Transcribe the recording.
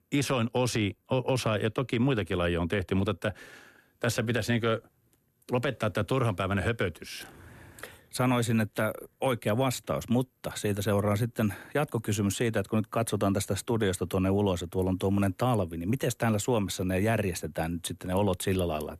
isoin osi, osa, ja toki muitakin lajeja on tehty, mutta että tässä pitäisi niinkö lopettaa tämä turhanpäiväinen höpötys. Sanoisin, että oikea vastaus, mutta siitä seuraa sitten jatkokysymys siitä, että kun nyt katsotaan tästä studiosta tuonne ulos ja tuolla on tuommoinen talvi, niin miten täällä Suomessa ne järjestetään nyt sitten ne olot sillä lailla,